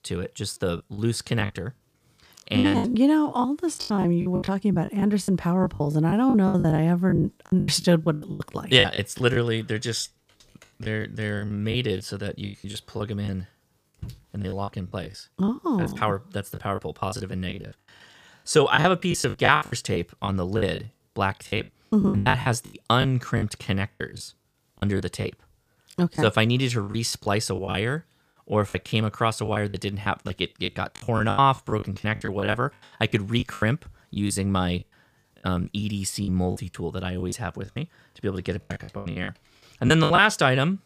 to it, just the loose connector. And Man, you know, all this time you were talking about Anderson power poles, and I don't know that I ever understood what it looked like. Yeah, it's literally they're just they're they're mated so that you can just plug them in and they lock in place. Oh that's, power, that's the power pole, positive and negative. So I have a piece of gaffer's tape on the lid, black tape, mm-hmm. and that has the uncrimped connectors under the tape. Okay. So, if I needed to re a wire, or if I came across a wire that didn't have, like it, it got torn off, broken connector, whatever, I could recrimp using my um, EDC multi tool that I always have with me to be able to get it back up on the air. And then the last item